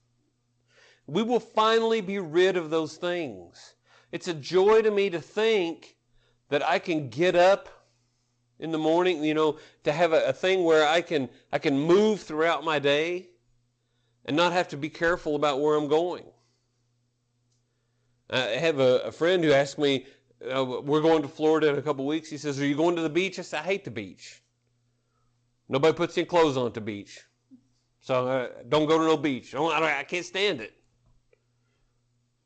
We will finally be rid of those things. It's a joy to me to think that I can get up. In the morning, you know, to have a, a thing where I can I can move throughout my day, and not have to be careful about where I'm going. I have a, a friend who asked me, uh, "We're going to Florida in a couple of weeks." He says, "Are you going to the beach?" I said, "I hate the beach. Nobody puts their clothes on to beach, so I don't go to no beach. I can't stand it.